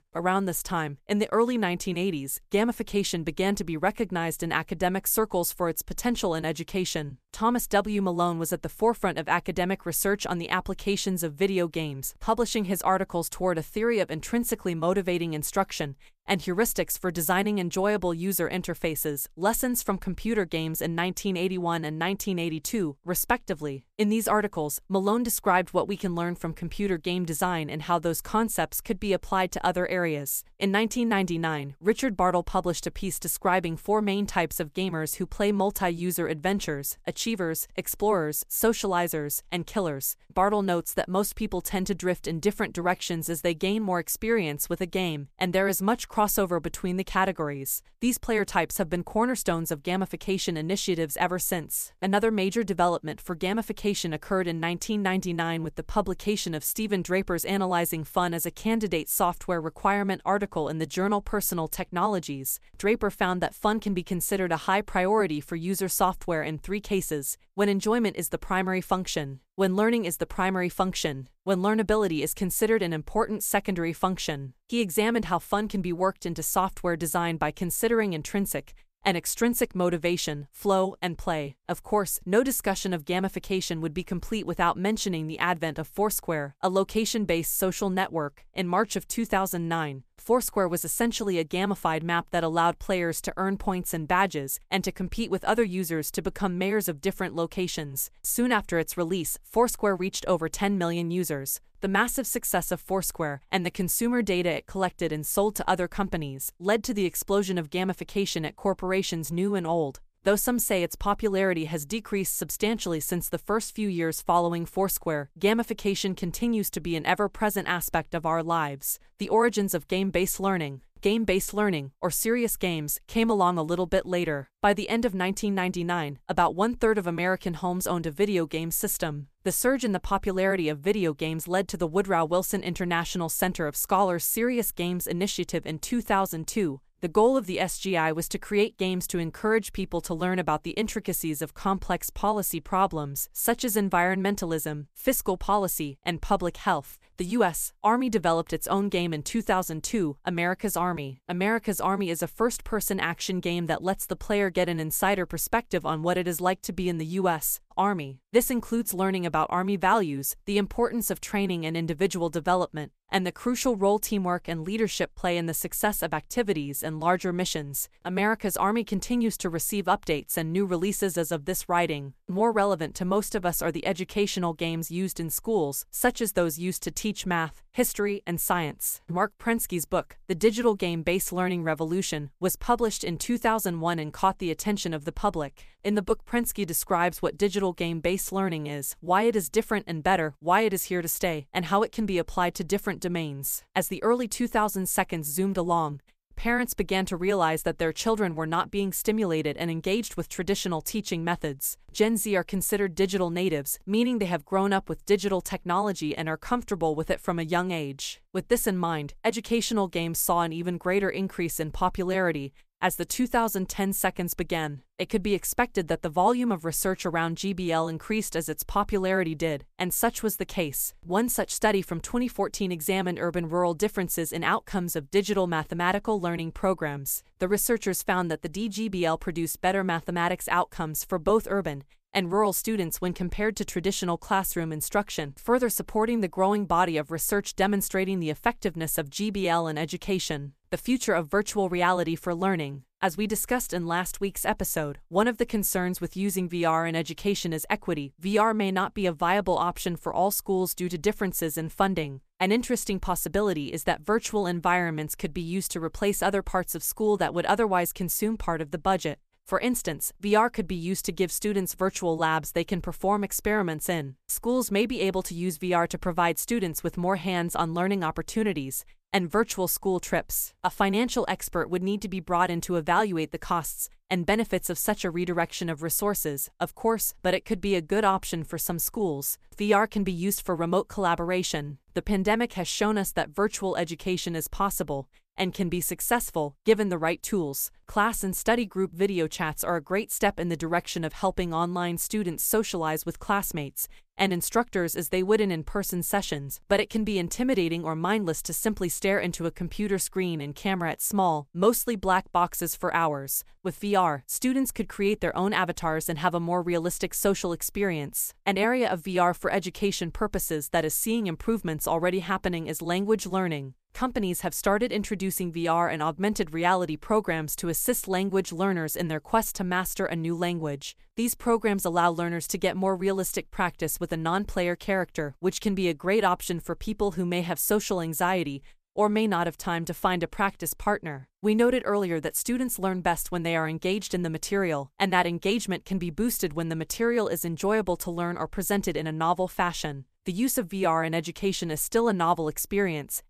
Around this time, in the early 1980s, gamification began to be recognized in academic circles for its potential in education. Thomas W. Malone was at the forefront of academic research on the applications of video games, publishing his articles toward a theory of intrinsically motivating instruction. And heuristics for designing enjoyable user interfaces, lessons from computer games in 1981 and 1982, respectively. In these articles, Malone described what we can learn from computer game design and how those concepts could be applied to other areas. In 1999, Richard Bartle published a piece describing four main types of gamers who play multi user adventures achievers, explorers, socializers, and killers. Bartle notes that most people tend to drift in different directions as they gain more experience with a game, and there is much. Crossover between the categories. These player types have been cornerstones of gamification initiatives ever since. Another major development for gamification occurred in 1999 with the publication of Stephen Draper's Analyzing Fun as a Candidate Software Requirement article in the journal Personal Technologies. Draper found that fun can be considered a high priority for user software in three cases. When enjoyment is the primary function, when learning is the primary function, when learnability is considered an important secondary function. He examined how fun can be worked into software design by considering intrinsic and extrinsic motivation, flow, and play. Of course, no discussion of gamification would be complete without mentioning the advent of Foursquare, a location based social network, in March of 2009. Foursquare was essentially a gamified map that allowed players to earn points and badges, and to compete with other users to become mayors of different locations. Soon after its release, Foursquare reached over 10 million users. The massive success of Foursquare, and the consumer data it collected and sold to other companies, led to the explosion of gamification at corporations new and old. Though some say its popularity has decreased substantially since the first few years following Foursquare, gamification continues to be an ever present aspect of our lives. The origins of game based learning, game based learning, or serious games, came along a little bit later. By the end of 1999, about one third of American homes owned a video game system. The surge in the popularity of video games led to the Woodrow Wilson International Center of Scholars Serious Games Initiative in 2002. The goal of the SGI was to create games to encourage people to learn about the intricacies of complex policy problems, such as environmentalism, fiscal policy, and public health. The US Army developed its own game in 2002, America's Army. America's Army is a first-person action game that lets the player get an insider perspective on what it is like to be in the US Army. This includes learning about army values, the importance of training and individual development, and the crucial role teamwork and leadership play in the success of activities and larger missions. America's Army continues to receive updates and new releases as of this writing. More relevant to most of us are the educational games used in schools, such as those used to Teach math, history, and science. Mark Prensky's book, The Digital Game Based Learning Revolution, was published in 2001 and caught the attention of the public. In the book, Prensky describes what digital game based learning is, why it is different and better, why it is here to stay, and how it can be applied to different domains. As the early 2000 seconds zoomed along, Parents began to realize that their children were not being stimulated and engaged with traditional teaching methods. Gen Z are considered digital natives, meaning they have grown up with digital technology and are comfortable with it from a young age. With this in mind, educational games saw an even greater increase in popularity as the 2010 seconds began it could be expected that the volume of research around gbl increased as its popularity did and such was the case one such study from 2014 examined urban rural differences in outcomes of digital mathematical learning programs the researchers found that the dgbl produced better mathematics outcomes for both urban and rural students, when compared to traditional classroom instruction, further supporting the growing body of research demonstrating the effectiveness of GBL in education, the future of virtual reality for learning. As we discussed in last week's episode, one of the concerns with using VR in education is equity. VR may not be a viable option for all schools due to differences in funding. An interesting possibility is that virtual environments could be used to replace other parts of school that would otherwise consume part of the budget. For instance, VR could be used to give students virtual labs they can perform experiments in. Schools may be able to use VR to provide students with more hands on learning opportunities and virtual school trips. A financial expert would need to be brought in to evaluate the costs and benefits of such a redirection of resources, of course, but it could be a good option for some schools. VR can be used for remote collaboration. The pandemic has shown us that virtual education is possible. And can be successful given the right tools. Class and study group video chats are a great step in the direction of helping online students socialize with classmates and instructors as they would in in person sessions. But it can be intimidating or mindless to simply stare into a computer screen and camera at small, mostly black boxes for hours. With VR, students could create their own avatars and have a more realistic social experience. An area of VR for education purposes that is seeing improvements already happening is language learning. Companies have started introducing VR and augmented reality programs to assist language learners in their quest to master a new language. These programs allow learners to get more realistic practice with a non player character, which can be a great option for people who may have social anxiety or may not have time to find a practice partner. We noted earlier that students learn best when they are engaged in the material, and that engagement can be boosted when the material is enjoyable to learn or presented in a novel fashion. The use of VR in education is still a novel experience,